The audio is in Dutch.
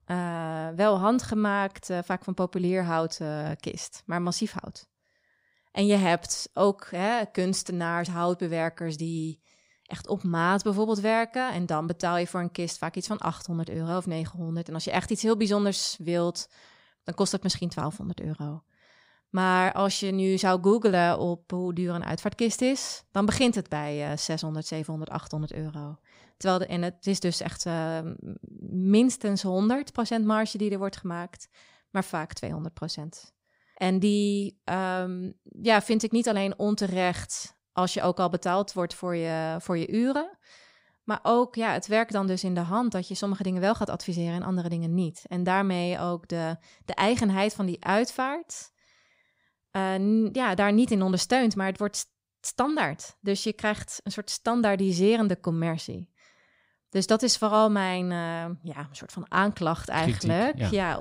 uh, wel handgemaakt, uh, vaak van populier houten uh, kist. Maar massief hout. En je hebt ook uh, kunstenaars, houtbewerkers die echt op maat bijvoorbeeld werken en dan betaal je voor een kist vaak iets van 800 euro of 900 en als je echt iets heel bijzonders wilt dan kost dat misschien 1200 euro maar als je nu zou googelen op hoe duur een uitvaartkist is dan begint het bij uh, 600 700 800 euro terwijl de en het is dus echt uh, minstens 100 procent marge die er wordt gemaakt maar vaak 200 procent en die um, ja vind ik niet alleen onterecht als je ook al betaald wordt voor je voor je uren. Maar ook ja, het werkt dan dus in de hand dat je sommige dingen wel gaat adviseren en andere dingen niet. En daarmee ook de, de eigenheid van die uitvaart uh, n- ja, daar niet in ondersteunt, maar het wordt st- standaard. Dus je krijgt een soort standaardiserende commercie. Dus dat is vooral mijn uh, ja, een soort van aanklacht eigenlijk ja. Ja,